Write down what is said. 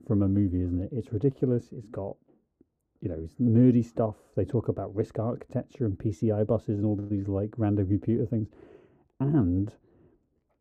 from a movie, isn't it? It's ridiculous. It's got, you know, it's nerdy stuff. They talk about risk architecture and PCI buses and all these like random computer things, and